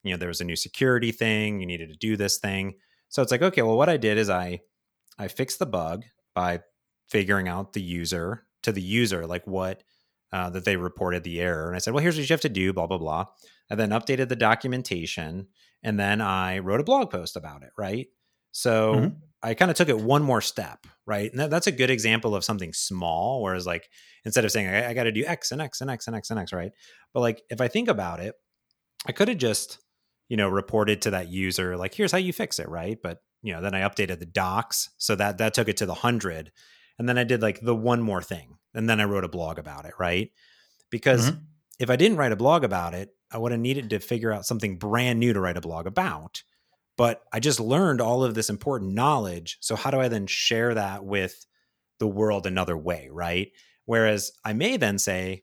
know there was a new security thing you needed to do this thing so it's like okay well what i did is i i fixed the bug by figuring out the user to the user like what uh, that they reported the error, and I said, "Well, here's what you have to do, blah blah blah." I then updated the documentation, and then I wrote a blog post about it. Right, so mm-hmm. I kind of took it one more step. Right, and that, that's a good example of something small, whereas like instead of saying okay, I got to do X and, X and X and X and X and X, right? But like if I think about it, I could have just, you know, reported to that user like, "Here's how you fix it," right? But you know, then I updated the docs, so that that took it to the hundred, and then I did like the one more thing and then i wrote a blog about it right because mm-hmm. if i didn't write a blog about it i would have needed to figure out something brand new to write a blog about but i just learned all of this important knowledge so how do i then share that with the world another way right whereas i may then say